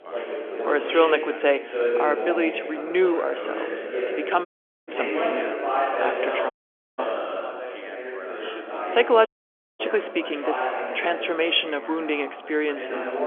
or as Srilnik would say, our ability to renew ourselves, to become something new after trauma. Psychologically speaking, this Transformation of wounding experiences